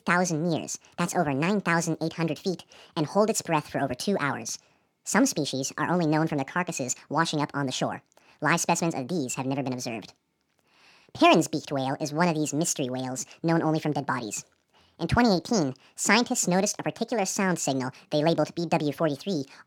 meters. That's over 9,800 feet. And hold its breath for over two hours. Some species are only known from their carcasses washing up on the shore. Live specimens of these have never been observed. Perrin's beaked whale is one of these mystery whales known only from dead bodies. In 2018, scientists noticed a particular sound signal they labeled BW43